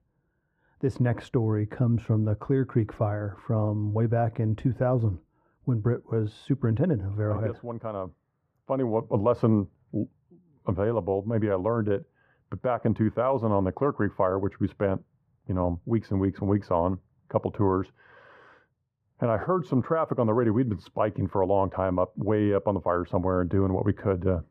this next story comes from the clear creek fire from way back in 2000 when britt was superintendent of arrowhead I guess one kind of funny one, a lesson available maybe i learned it but back in 2000 on the clear creek fire which we spent you know weeks and weeks and weeks on a couple tours and I heard some traffic on the radio. We'd been spiking for a long time, up way up on the fire somewhere, and doing what we could to